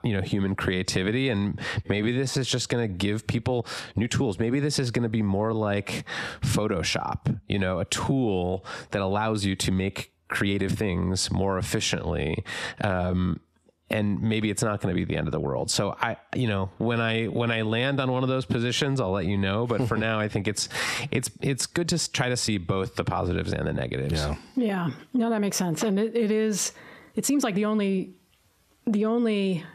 you know, human creativity. And maybe this is just going to give people new tools. Maybe this is going to be more like Photoshop, you know, a tool that allows you to make creative things more efficiently. Um, and maybe it's not going to be the end of the world so i you know when i when i land on one of those positions i'll let you know but for now i think it's it's it's good to try to see both the positives and the negatives yeah yeah no, that makes sense and it, it is it seems like the only the only